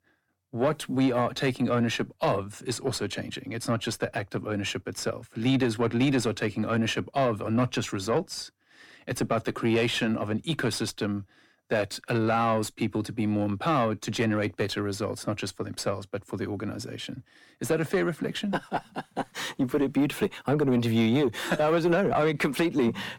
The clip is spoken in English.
what we are taking ownership of is also changing. It's not just the act of ownership itself. Leaders, what leaders are taking ownership of are not just results, it's about the creation of an ecosystem. That allows people to be more empowered to generate better results, not just for themselves, but for the organization. Is that a fair reflection? you put it beautifully. I'm going to interview you. I was, no, I mean, completely,